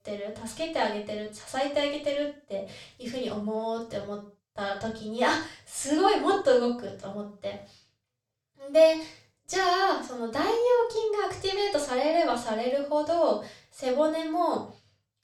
てる、助けてあげてる、支えてあげてるっていうふうに思おうって思った時に、あ、すごいもっと動くと思って。で、じゃあ、その大腰筋がアクティベートされればされるほど、背骨も